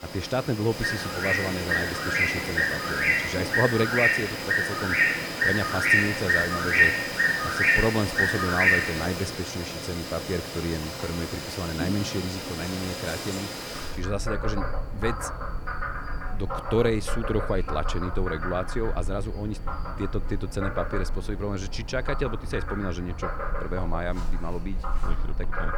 A tie štátne dlhopisy sú považované za najbezpečnejšie cenné papiere. Čiže aj z pohľadu regulácie je toto také celkom pre mňa fascinujúce a zaujímavé, že vlastne problém spôsobil naozaj ten najbezpečnejší cenný papier, ktorý je, ktorému je pripisované najmenšie riziko, najmenej krátený. Čiže zase akože vec, do ktorej sú trochu aj tlačení tou reguláciou a zrazu oni tieto, tieto cenné papiere spôsobí problém, že či čakáte, lebo ty sa aj spomínal, že niečo 1. maja by malo byť. Report, tak,